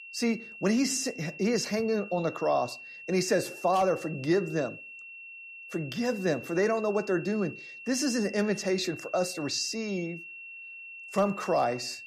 See, when He is hanging on the cross and He says, Father, forgive them, forgive them, for they don't know what they're doing. This is an invitation for us to receive from Christ